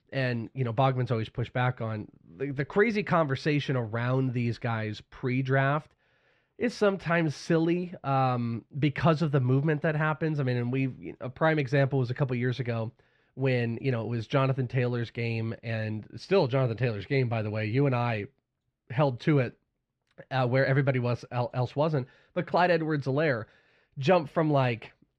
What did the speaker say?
And, you know, Bogman's always pushed back on the, the crazy conversation around these guys pre draft is sometimes silly um, because of the movement that happens. I mean, and we a prime example was a couple of years ago when, you know, it was Jonathan Taylor's game and still Jonathan Taylor's game, by the way. You and I held to it uh, where everybody was, el- else wasn't. But Clyde Edwards Alaire jumped from like,